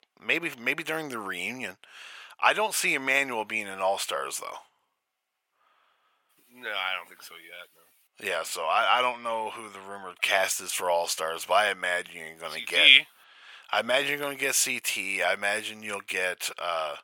maybe maybe during the reunion. I don't see Emmanuel being in All Stars though. No, I don't think so yet. No. Yeah, so I, I don't know who the rumored cast is for All Stars, but I imagine you're going to get. I imagine you're going to get CT. I imagine you'll get uh,